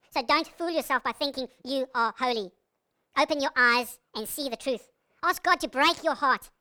So don't fool yourself by thinking you are holy. Open your eyes and see the truth. Ask God to break your heart